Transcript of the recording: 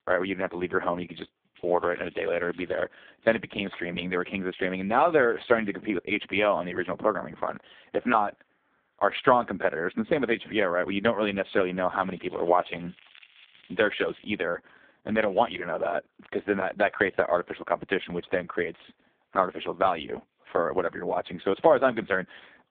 right? Where you didn't have to leave your home; you could just order it, and a day later it'd be there. Then it became streaming; they were kings of streaming, and now they're starting to compete with HBO on the original programming front, if not are strong competitors and the same with hbo right where you don't really necessarily know how many people are watching their shows either and they don't want you to know that because then that, that creates that artificial competition which then creates an artificial value for whatever you're watching so as far as i'm concerned